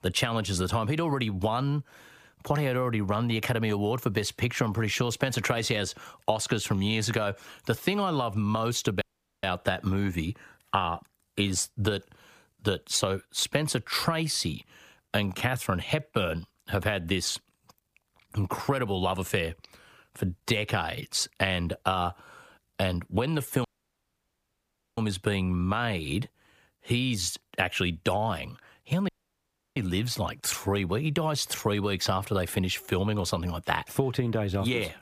the challenges of the time. He'd already won Potter had already run the Academy Award for Best Picture, I'm pretty sure. Spencer Tracy has Oscars from years ago. The thing I love most about that movie uh, is that that so Spencer Tracy and Catherine Hepburn have had this incredible love affair. Decades and uh, and when the film is being made, he's actually dying. He only lives like three weeks. He dies three weeks after they finish filming or something like that. Fourteen days after. Yeah,